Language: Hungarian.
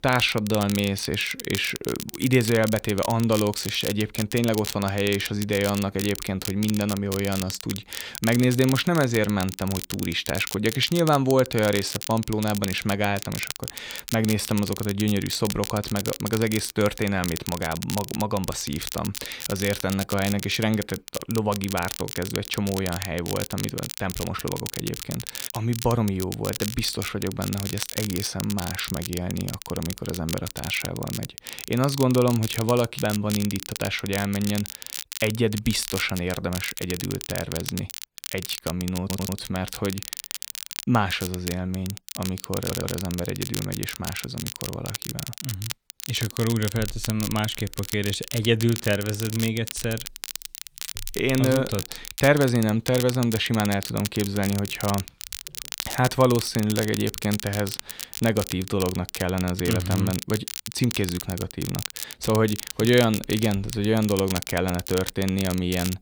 társadalmész és, és, és idézőjel betéve andalox, és egyébként tényleg ott van a helye, és az ideje annak egyébként, hogy minden, ami olyan, azt úgy megnézd. Én most nem ezért mentem, hogy turistáskodjak, és nyilván volt olyan része Pamplónában, is megálltam, és akkor megnéztem azokat a gyönyörű szobrokat, meg, meg az egész történelmét magamba szívtam azért ennek a helynek, és rengeteg lovagi vártól kezdve egy csomó olyan hely volt, amit templomos lovagok egyébként. Ami Baromi jó volt, de biztos vagyok benne, hogy ezt egészen más megélni, akkor, amikor az ember a társával megy. Én azt gondolom, hogy ha valakiben van indítatás, hogy elmenjen, egyet biztosan érdemes egyedül tervezni, egyik a minót, mert hogy más az az élmény, amikor az ember egyedül megy, és más az, amikor valakivel. Uh-huh. És akkor újra felteszem másképp a kérdést, egyedül tervezed még egyszer? Én azutat? tervezni nem tervezem, de simán el tudom képzelni, hogyha Hát valószínűleg egyébként ehhez negatív dolognak kellene az uh-huh. életemben, vagy címkézzük negatívnak. Szóval, hogy, hogy olyan, igen, tehát, hogy olyan dolognak kellene történni, ami ilyen